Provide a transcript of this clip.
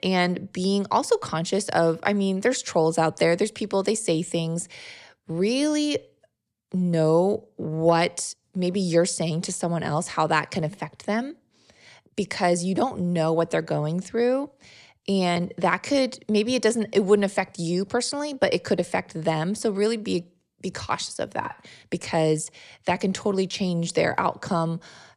and being also conscious of I mean, there's trolls out there, there's people, they say things, really know what maybe you're saying to someone else how that can affect them because you don't know what they're going through and that could maybe it doesn't it wouldn't affect you personally but it could affect them so really be be cautious of that because that can totally change their outcome